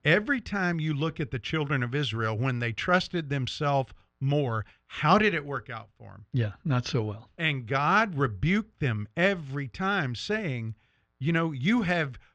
every time you look at the children of Israel when they trusted themselves more, how did it work out for them? Yeah, not so well. And God rebuked them every time, saying, you know, you have